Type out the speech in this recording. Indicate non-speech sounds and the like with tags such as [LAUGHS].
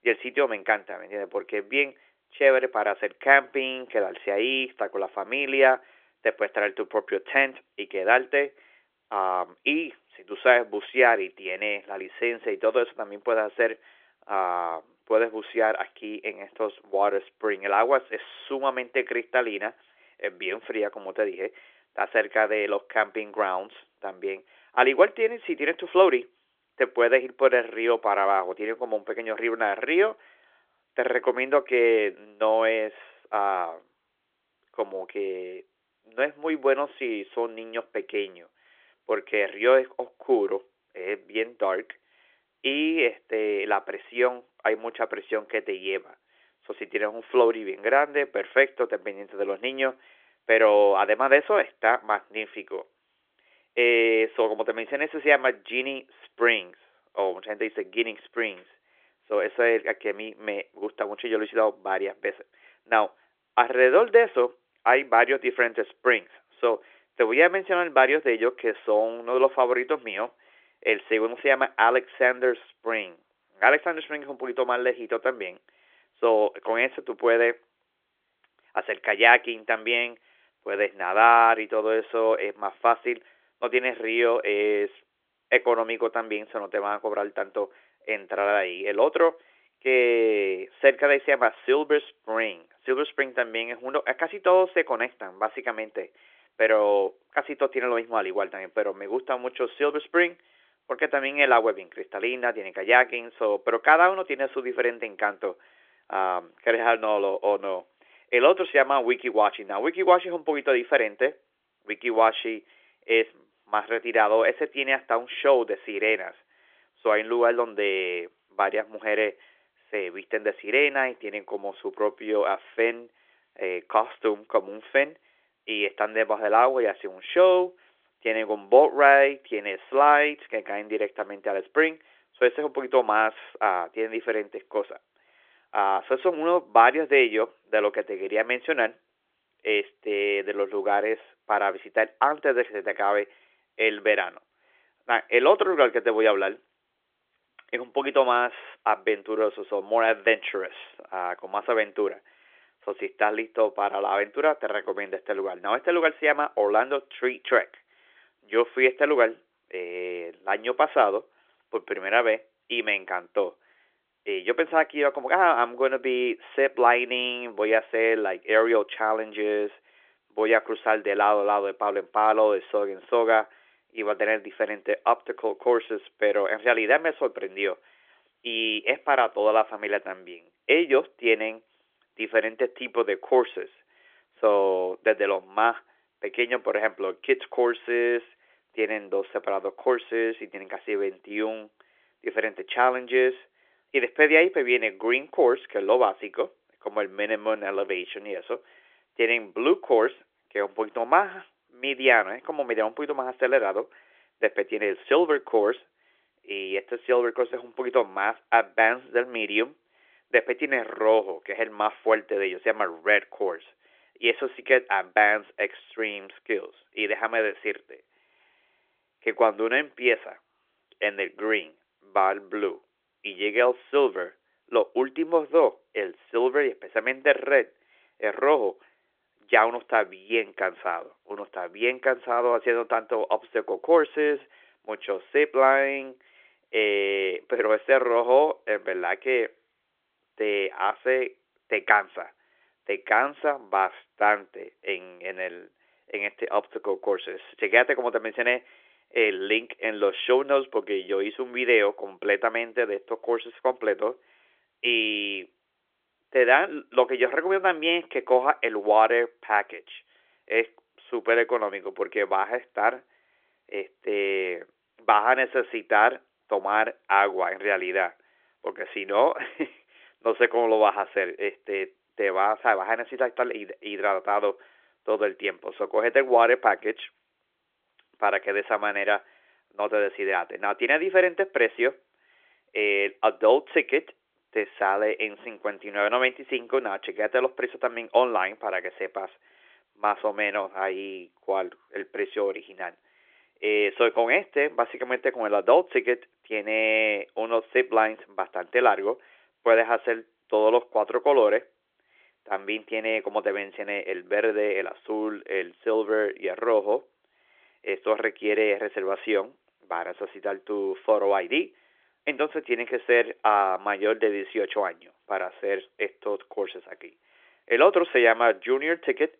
y el sitio me encanta, ¿me entiendes? Porque es bien chévere para hacer camping, quedarse ahí, estar con la familia, después traer tu propio tent y quedarte. Um, y si tú sabes bucear y tienes la licencia y todo eso, también puedes hacer, uh, puedes bucear aquí en estos Water Springs. El agua es, es sumamente cristalina. Es bien fría, como te dije. Está cerca de los camping grounds también. Al igual tienen si tienes tu floaty, te puedes ir por el río para abajo. Tiene como un pequeño río, en el río. Te recomiendo que no es uh, como que, no es muy bueno si son niños pequeños. Porque el río es oscuro, es bien dark. Y este la presión, hay mucha presión que te lleva. So, si tienes un floree bien grande, perfecto, dependiente de los niños. Pero además de eso, está magnífico. Eso, eh, como te mencioné, se llama Ginny Springs. O mucha gente dice Ginny Springs. So, eso es el, el que a mí me gusta mucho. y Yo lo he visitado varias veces. Ahora, alrededor de eso, hay varios diferentes Springs. So, te voy a mencionar varios de ellos que son uno de los favoritos míos. El segundo se llama Alexander Spring. Alexander Spring es un poquito más lejito también. So, con eso tú puedes hacer kayaking también, puedes nadar y todo eso, es más fácil, no tienes río, es económico también, so no te van a cobrar tanto entrar ahí. El otro que cerca de ahí se llama Silver Spring, Silver Spring también es uno, casi todos se conectan básicamente, pero casi todos tienen lo mismo al igual también, pero me gusta mucho Silver Spring porque también el agua es bien cristalina, tiene kayaking, so, pero cada uno tiene su diferente encanto. Um, ¿Quieres o oh, no? El otro se llama Wikiwashi. Wikiwashi es un poquito diferente. Wikiwashi es más retirado. Ese tiene hasta un show de sirenas. So, hay un lugar donde varias mujeres se visten de sirena y tienen como su propio fan eh, costume, como un fin y están debajo del agua y hacen un show. Tienen un boat ride, tienen slides que caen directamente al spring. So, ese es un poquito más, uh, tiene diferentes cosas. Uh, so esos son unos, varios de ellos de lo que te quería mencionar: este, de los lugares para visitar antes de que se te acabe el verano. Nah, el otro lugar que te voy a hablar es un poquito más aventuroso, so more adventurous, uh, con más aventura. So, si estás listo para la aventura, te recomiendo este lugar. No, este lugar se llama Orlando Tree Trek. Yo fui a este lugar eh, el año pasado por primera vez y me encantó. Y yo pensaba que iba como, ah, I'm to be zip lining, voy a hacer like aerial challenges, voy a cruzar de lado a lado, de palo en palo, de soga en soga, y va a tener diferentes optical courses, pero en realidad me sorprendió. Y es para toda la familia también. Ellos tienen diferentes tipos de courses. So, desde los más pequeños, por ejemplo, kids courses, tienen dos separados courses y tienen casi 21 diferentes challenges. Y después de ahí pues, viene Green Course, que es lo básico, es como el Minimum Elevation y eso. Tienen Blue Course, que es un poquito más mediano, es ¿eh? como mediano, un poquito más acelerado. Después tiene el Silver Course, y este Silver Course es un poquito más advanced del Medium. Después tiene Rojo, que es el más fuerte de ellos, se llama Red Course. Y eso sí que es Advanced Extreme Skills. Y déjame decirte que cuando uno empieza en el Green, va al Blue llega el silver los últimos dos el silver y especialmente el red el rojo ya uno está bien cansado uno está bien cansado haciendo tanto obstacle courses mucho zipline eh, pero ese rojo en verdad que te hace te cansa te cansa bastante en en el en este obstacle courses chequeate como te mencioné el link en los show notes porque yo hice un video completamente de estos cursos completos y te dan lo que yo recomiendo también es que coja el water package es súper económico porque vas a estar este vas a necesitar tomar agua en realidad porque si no [LAUGHS] no sé cómo lo vas a hacer este te vas vas a necesitar estar hidratado todo el tiempo so cogete el water package para que de esa manera no te deshidrate. No, tiene diferentes precios. El Adult Ticket te sale en $59.95. Now, chequete chequeate los precios también online para que sepas más o menos ahí cuál es el precio original. Eh, Soy con este, básicamente con el Adult Ticket. Tiene unos zip lines bastante largos. Puedes hacer todos los cuatro colores. También tiene, como te mencioné, el verde, el azul, el silver y el rojo. Esto requiere reservación. Van a necesitar tu Photo ID. Entonces, tienes que ser uh, mayor de 18 años para hacer estos cursos aquí. El otro se llama Junior Ticket.